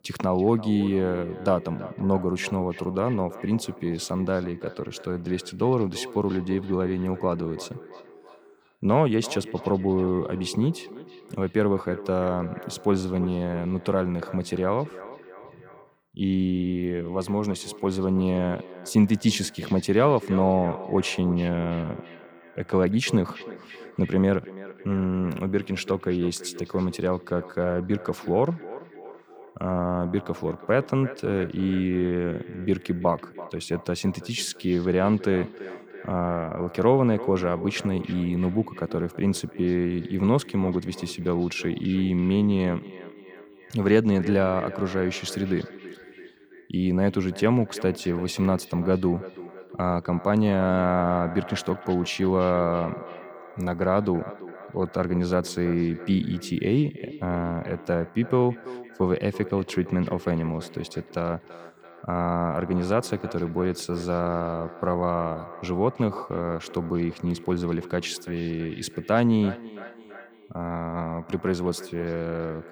да, там много ручного труда, но, в принципе, сандалии, которые стоят 200 долларов, до сих пор у людей в голове не укладываются. Но я сейчас попробую объяснить. Во-первых, это использование натуральных материалов и возможность использования синтетических материалов, но очень экологичных. Например, у Биркинштока есть такой материал, как бирка флор, бирка флор патент и бирки бак. То есть это синтетические варианты лакированной кожи обычной и нубука, которые, в принципе, и в носке могут вести себя лучше и менее вредные для окружающей среды. И на эту же тему, кстати, в 2018 году компания Биркеншток получила награду от организации PETA, это People for the Ethical Treatment of Animals, то есть это организация, которая борется за права животных, чтобы их не использовали в качестве испытаний, при производстве